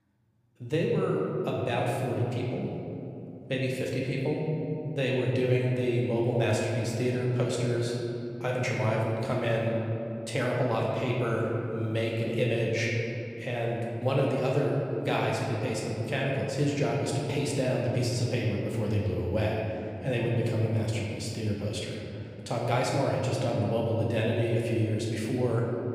They were about 40 people, maybe 50 people. They were doing the mobile masterpiece theater posters. Ivan Chermayev would come in, tear up a lot of paper, make an image. And one of the other guys who did paste the mechanicals, his job was to paste down the pieces of paper before they blew away. And they would become a masterpiece theater poster. Tom Geismar had just done the mobile identity a few years before.